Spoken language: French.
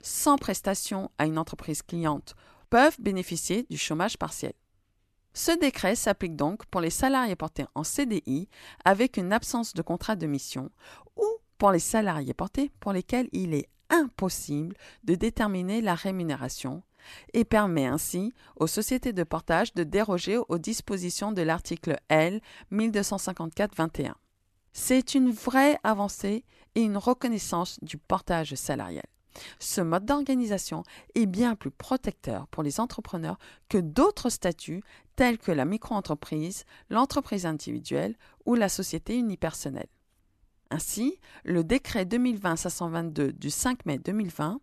sans prestation à une entreprise cliente peuvent bénéficier du chômage partiel. Ce décret s'applique donc pour les salariés portés en CDI avec une absence de contrat de mission ou pour les salariés portés pour lesquels il est impossible de déterminer la rémunération et permet ainsi aux sociétés de portage de déroger aux dispositions de l'article L 1254-21. C'est une vraie avancée et une reconnaissance du portage salarial. Ce mode d'organisation est bien plus protecteur pour les entrepreneurs que d'autres statuts tels que la micro-entreprise, l'entreprise individuelle ou la société unipersonnelle. Ainsi, le décret 2020-522 du 5 mai